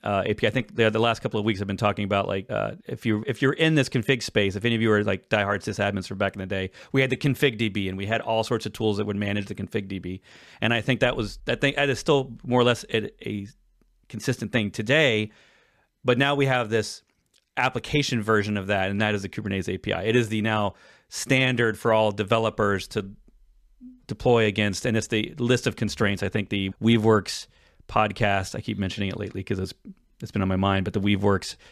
Uh, api I think the, the last couple of weeks I've been talking about, like uh, if you if you're in this config space, if any of you are like diehard sysadmins from back in the day, we had the config DB and we had all sorts of tools that would manage the config DB, and I think that was that thing. That is still more or less a, a consistent thing today, but now we have this. Application version of that, and that is the Kubernetes API. It is the now standard for all developers to deploy against, and it 's the list of constraints I think the weaveworks podcast I keep mentioning it lately because it's it 's been on my mind, but the weaveworks